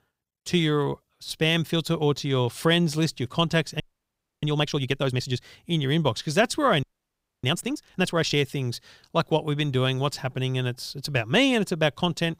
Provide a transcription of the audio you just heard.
to your spam filter or to your friends list your contacts and you'll make sure you get those messages in your inbox because that's where I announce things and that's where I share things like what we've been doing what's happening and it's it's about me and it's about content